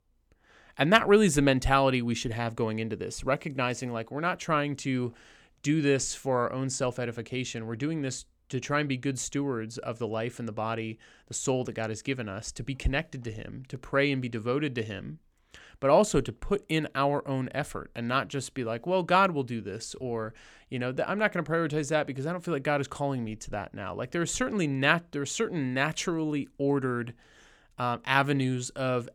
And that really is the mentality we should have going into this. Recognizing, like, we're not trying to do this for our own self edification. We're doing this to try and be good stewards of the life and the body, the soul that God has given us. To be connected to Him, to pray and be devoted to Him, but also to put in our own effort and not just be like, "Well, God will do this," or, you know, "I'm not going to prioritize that because I don't feel like God is calling me to that now." Like, there are certainly nat- there are certain naturally ordered uh, avenues of